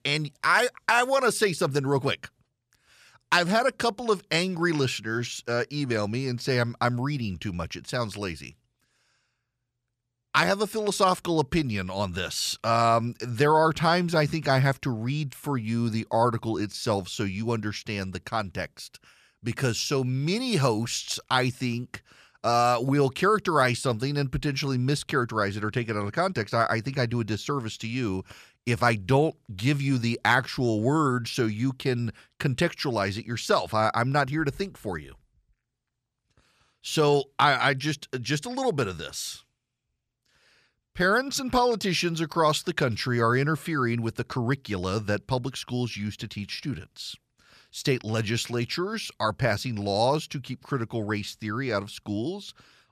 and I, I want to say something real quick. I've had a couple of angry listeners uh, email me and say I'm I'm reading too much. It sounds lazy i have a philosophical opinion on this um, there are times i think i have to read for you the article itself so you understand the context because so many hosts i think uh, will characterize something and potentially mischaracterize it or take it out of context I, I think i do a disservice to you if i don't give you the actual word so you can contextualize it yourself I, i'm not here to think for you so i, I just just a little bit of this Parents and politicians across the country are interfering with the curricula that public schools use to teach students. State legislatures are passing laws to keep critical race theory out of schools.